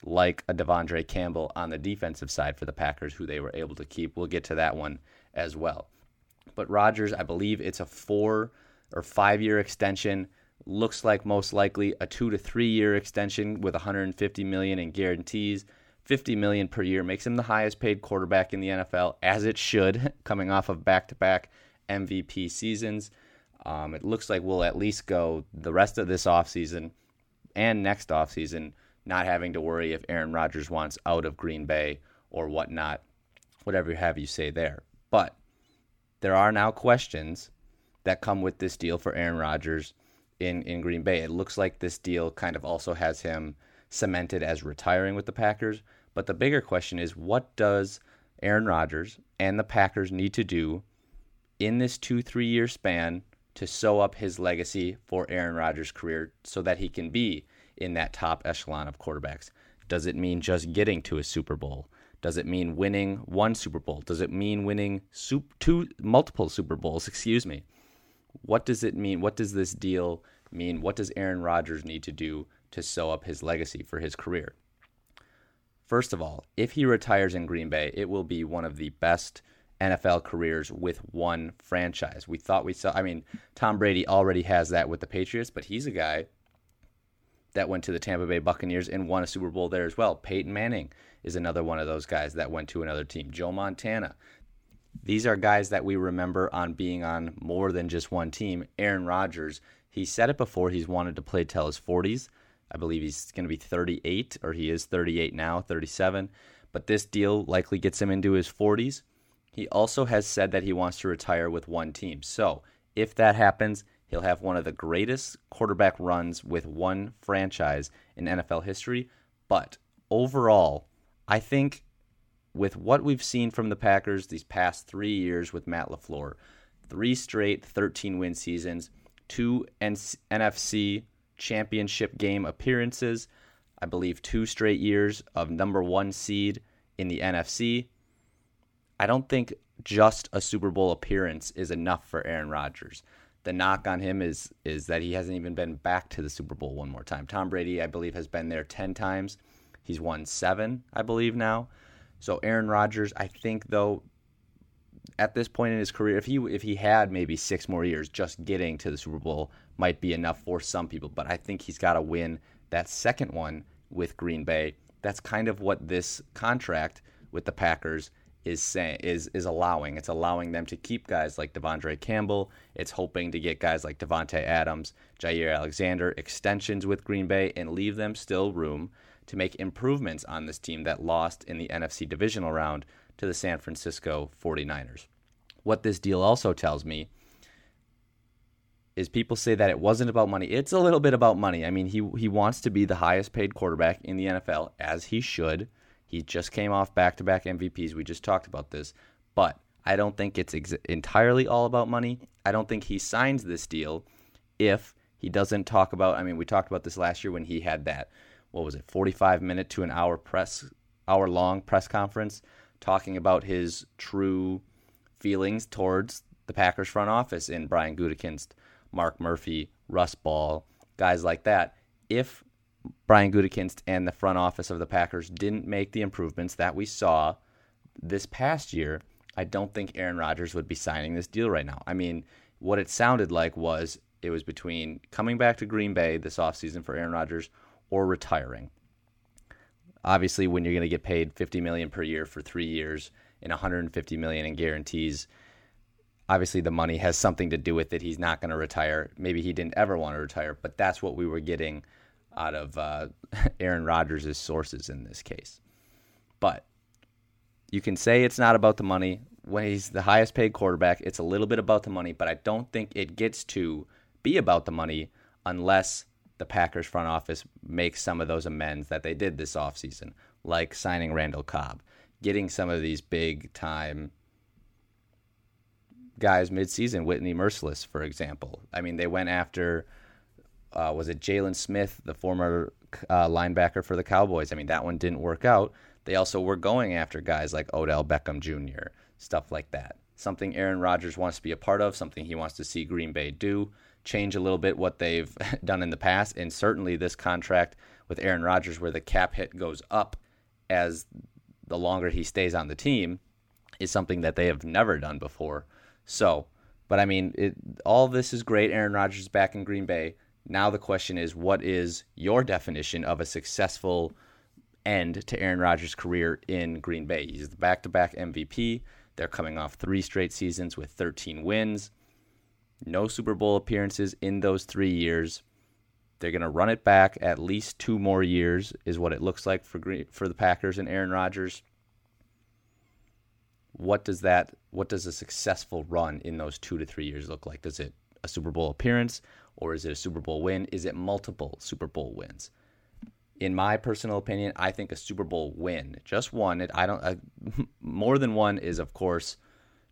like a Devondre Campbell on the defensive side for the packers who they were able to keep we'll get to that one as well but Rodgers I believe it's a four or five year extension looks like most likely a 2 to 3 year extension with 150 million in guarantees 50 million per year makes him the highest paid quarterback in the nfl, as it should, coming off of back-to-back mvp seasons. Um, it looks like we'll at least go the rest of this offseason and next offseason not having to worry if aaron rodgers wants out of green bay or whatnot, whatever you have you say there. but there are now questions that come with this deal for aaron rodgers in, in green bay. it looks like this deal kind of also has him cemented as retiring with the packers but the bigger question is what does aaron rodgers and the packers need to do in this two-three year span to sew up his legacy for aaron rodgers' career so that he can be in that top echelon of quarterbacks? does it mean just getting to a super bowl? does it mean winning one super bowl? does it mean winning two multiple super bowls? excuse me. what does it mean? what does this deal mean? what does aaron rodgers need to do to sew up his legacy for his career? First of all, if he retires in Green Bay, it will be one of the best NFL careers with one franchise. We thought we saw, I mean, Tom Brady already has that with the Patriots, but he's a guy that went to the Tampa Bay Buccaneers and won a Super Bowl there as well. Peyton Manning is another one of those guys that went to another team. Joe Montana, these are guys that we remember on being on more than just one team. Aaron Rodgers, he said it before, he's wanted to play till his 40s. I believe he's going to be 38, or he is 38 now, 37. But this deal likely gets him into his 40s. He also has said that he wants to retire with one team. So if that happens, he'll have one of the greatest quarterback runs with one franchise in NFL history. But overall, I think with what we've seen from the Packers these past three years with Matt LaFleur, three straight 13 win seasons, two NFC championship game appearances. I believe two straight years of number 1 seed in the NFC. I don't think just a Super Bowl appearance is enough for Aaron Rodgers. The knock on him is is that he hasn't even been back to the Super Bowl one more time. Tom Brady, I believe, has been there 10 times. He's won 7, I believe now. So Aaron Rodgers, I think though at this point in his career, if he if he had maybe 6 more years just getting to the Super Bowl, might be enough for some people, but I think he's gotta win that second one with Green Bay. That's kind of what this contract with the Packers is saying is, is allowing. It's allowing them to keep guys like Devondre Campbell. It's hoping to get guys like Devontae Adams, Jair Alexander, extensions with Green Bay and leave them still room to make improvements on this team that lost in the NFC divisional round to the San Francisco 49ers. What this deal also tells me is people say that it wasn't about money? It's a little bit about money. I mean, he he wants to be the highest-paid quarterback in the NFL, as he should. He just came off back-to-back MVPs. We just talked about this, but I don't think it's ex- entirely all about money. I don't think he signs this deal if he doesn't talk about. I mean, we talked about this last year when he had that. What was it? Forty-five minute to an hour press hour-long press conference talking about his true feelings towards the Packers front office in Brian Gutekinst mark murphy russ ball guys like that if brian Gutekunst and the front office of the packers didn't make the improvements that we saw this past year i don't think aaron rodgers would be signing this deal right now i mean what it sounded like was it was between coming back to green bay this offseason for aaron rodgers or retiring obviously when you're going to get paid 50 million per year for three years and 150 million in guarantees Obviously, the money has something to do with it. He's not going to retire. Maybe he didn't ever want to retire, but that's what we were getting out of uh, Aaron Rodgers' sources in this case. But you can say it's not about the money. When he's the highest paid quarterback, it's a little bit about the money, but I don't think it gets to be about the money unless the Packers' front office makes some of those amends that they did this offseason, like signing Randall Cobb, getting some of these big time. Guys midseason, Whitney Merciless, for example. I mean, they went after, uh, was it Jalen Smith, the former uh, linebacker for the Cowboys? I mean, that one didn't work out. They also were going after guys like Odell Beckham Jr., stuff like that. Something Aaron Rodgers wants to be a part of, something he wants to see Green Bay do, change a little bit what they've done in the past. And certainly, this contract with Aaron Rodgers, where the cap hit goes up as the longer he stays on the team, is something that they have never done before so but i mean it, all this is great aaron rodgers is back in green bay now the question is what is your definition of a successful end to aaron rodgers career in green bay he's the back-to-back mvp they're coming off three straight seasons with 13 wins no super bowl appearances in those three years they're going to run it back at least two more years is what it looks like for, green, for the packers and aaron rodgers what does, that, what does a successful run in those two to three years look like? Does it a Super Bowl appearance, or is it a Super Bowl win? Is it multiple Super Bowl wins? In my personal opinion, I think a Super Bowl win. Just one. It, I don't I, more than one is, of course,